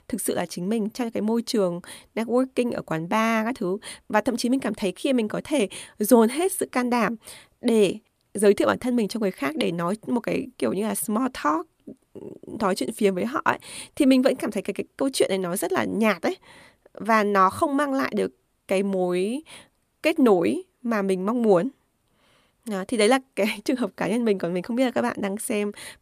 thực sự là chính mình trong cái môi trường networking ở quán bar các thứ và thậm chí mình cảm thấy khi mình có thể dồn hết sự can đảm để giới thiệu bản thân mình cho người khác để nói một cái kiểu như là small talk nói chuyện phiếm với họ ấy, thì mình vẫn cảm thấy cái, cái câu chuyện này nó rất là nhạt ấy và nó không mang lại được cái mối kết nối mà mình mong muốn Đó, thì đấy là cái trường hợp cá nhân mình còn mình không biết là các bạn đang xem